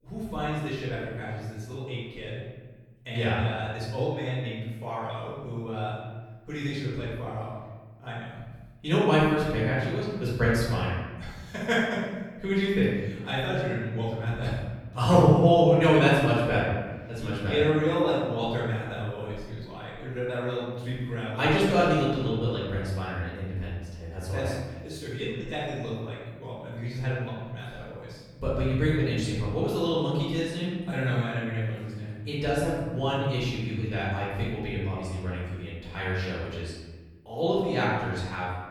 who finds this ship after it crashes. This little ape kid and yeah. uh, this old man named Faro. Who uh, who do you think should have played Faro? I know. You know what my first pick actually was was Brent Spiner. who would you think? I thought it should have been Walter Matthau. oh, oh no, that's much better. That's he, much better. He had a real like Walter Matthau voice. He was like that real deep gravelly. I just voice. thought he looked a little bit like Brent Spiner in Independence Day. That's why. That's I... it's true. He didn't exactly look like Walter Matthau. He just had a Walter Matthau voice. But but you bring up an interesting point. What was the little monkey kid's name? I don't know. I never, we never learned his name. It does have one issue that I think will be obviously running through the entire show, which is all of the actors have